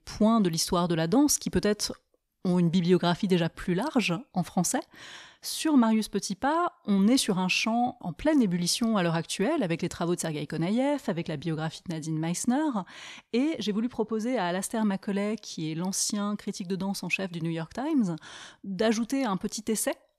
points de l'histoire de la danse qui peut-être ont une bibliographie déjà plus large en français sur Marius Petitpas on est sur un champ en pleine ébullition à l'heure actuelle avec les travaux de Sergei Konaïev avec la biographie de Nadine Meissner et j'ai voulu proposer à Alastair Macaulay qui est l'ancien critique de danse en chef du New York Times d'ajouter un petit essai